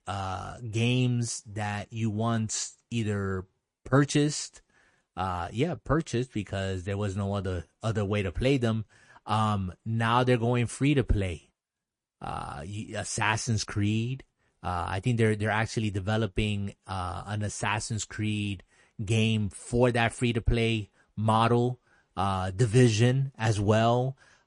uh, games that you once either purchased, uh, yeah, purchased because there was no other other way to play them. Um, now they're going free to play uh Assassin's Creed uh I think they're they're actually developing uh an Assassin's Creed game for that free to play model uh Division as well